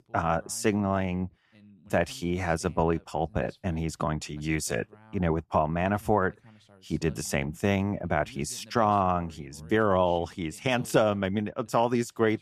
uh, signaling that he has a bully pulpit and he's going to use it you know with paul manafort he did the same thing about he's strong he's virile he's handsome i mean it's all these great